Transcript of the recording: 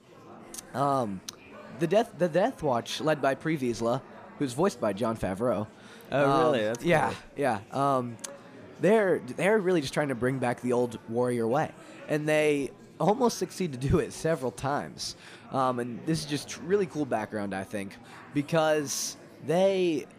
um the Death the Death Watch led by Pre Vizsla, who's voiced by John Favreau. Oh really? That's um, Yeah. Yeah. Um, they they're really just trying to bring back the old warrior way and they almost succeed to do it several times. Um, and this is just really cool background I think because they